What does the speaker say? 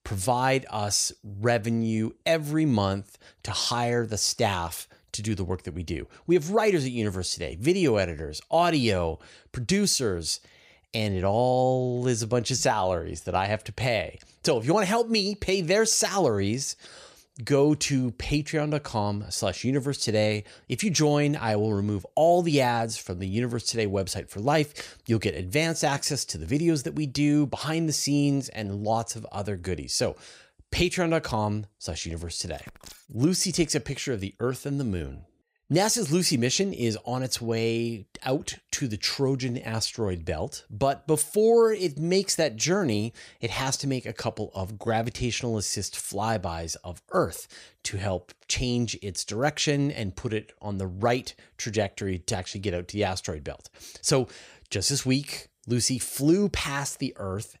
provide us revenue every month to hire the staff to do the work that we do. We have writers at Universe Today, video editors, audio, producers, and it all is a bunch of salaries that I have to pay. So if you wanna help me pay their salaries, go to patreon.com/Universe today. if you join I will remove all the ads from the Universe Today website for life. you'll get advanced access to the videos that we do behind the scenes and lots of other goodies. So patreon.com/Universe today. Lucy takes a picture of the Earth and the moon. NASA's Lucy mission is on its way out to the Trojan asteroid belt. But before it makes that journey, it has to make a couple of gravitational assist flybys of Earth to help change its direction and put it on the right trajectory to actually get out to the asteroid belt. So just this week, lucy flew past the earth